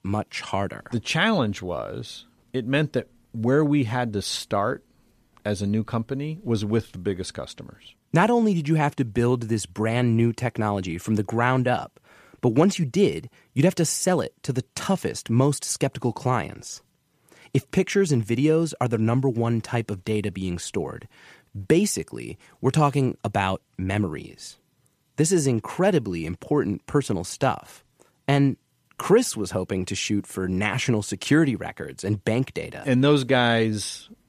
much harder. The challenge was it meant that where we had to start as a new company was with the biggest customers. Not only did you have to build this brand new technology from the ground up, but once you did, you'd have to sell it to the toughest, most skeptical clients. If pictures and videos are the number one type of data being stored, basically we're talking about memories this is incredibly important personal stuff and chris was hoping to shoot for national security records and bank data and those guys